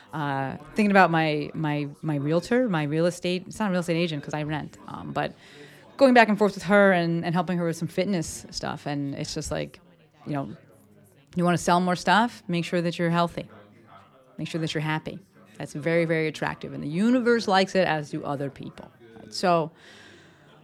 uh, thinking about my my my realtor, my real estate. It's not a real estate agent because I rent. Um, but going back and forth with her and, and helping her with some fitness stuff, and it's just like, you know, you want to sell more stuff. Make sure that you're healthy. Make sure that you're happy. That's very very attractive, and the universe likes it as do other people. Right. So.